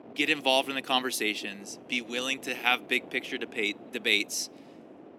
get involved in the conversations. Be willing to have big picture deba- debates.